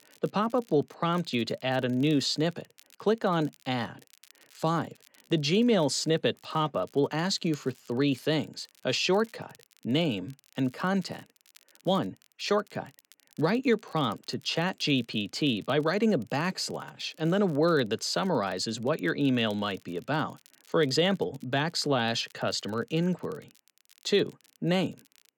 The pop up will prompt you to add a new snippet. Click on Add. 5. The Gmail snippet pop-up will ask you for three things: a shortcut, name, and content. One, shortcut. Write your prompt to ChatGPT by writing a backslash and then a word that summarizes what your email might be about. For example, backslash customer inquiry. Two, name.